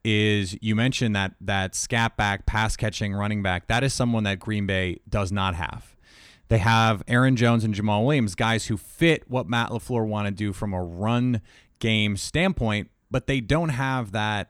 is you mentioned that that scat back, pass catching, running back, that is someone that Green Bay does not have. They have Aaron Jones and Jamal Williams, guys who fit what Matt Lafleur want to do from a run game standpoint, but they don't have that